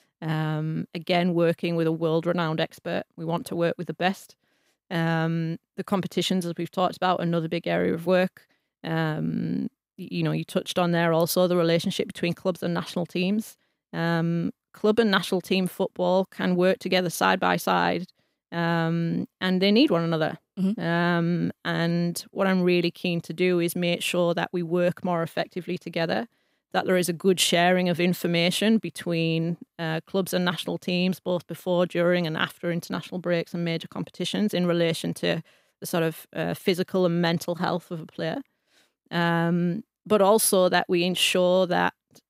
again working with a world-renowned expert we want to work with the best um, the competitions as we've talked about another big area of work um, you, you know you touched on there also the relationship between clubs and national teams. Um, club and national team football can work together side by side. Um, and they need one another mm-hmm. um and what I'm really keen to do is make sure that we work more effectively together, that there is a good sharing of information between uh, clubs and national teams, both before, during and after international breaks and major competitions in relation to the sort of uh, physical and mental health of a player um but also that we ensure that